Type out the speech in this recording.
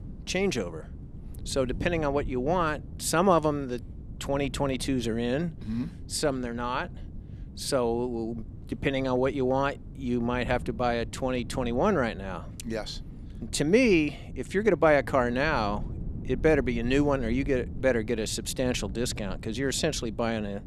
changeover. So depending on what you want, some of them, the Twenty twenty twos are in. Mm-hmm. Some they're not. So depending on what you want, you might have to buy a twenty twenty one right now. Yes. And to me, if you're going to buy a car now, it better be a new one, or you get better get a substantial discount because you're essentially buying a